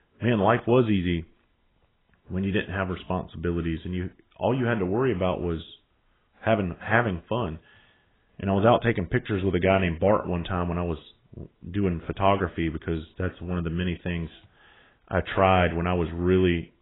Man, life was easy when you didn't have responsibilities and you all you had to worry about was having having fun. And I was out taking pictures with a guy named Bart one time when I was doing photography because that's one of the many things I tried when I was really